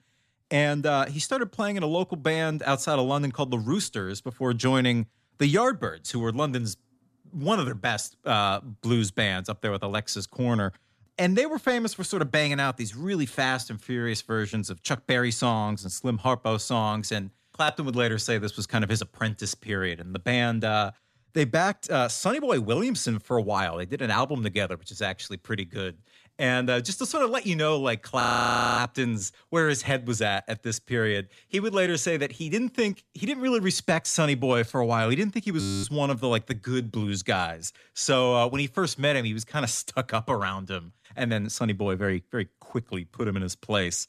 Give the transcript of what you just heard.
and uh, he started playing in a local band outside of london called the roosters before joining the yardbirds who were london's one of their best uh, blues bands up there with alexis corner and they were famous for sort of banging out these really fast and furious versions of Chuck Berry songs and Slim Harpo songs. And Clapton would later say this was kind of his apprentice period. And the band, uh, they backed uh, Sonny Boy Williamson for a while. They did an album together, which is actually pretty good. And uh, just to sort of let you know, like, Clapton's, where his head was at at this period. He would later say that he didn't think, he didn't really respect Sonny Boy for a while. He didn't think he was one of the, like, the good blues guys. So uh, when he first met him, he was kind of stuck up around him. And then Sonny Boy very, very quickly put him in his place.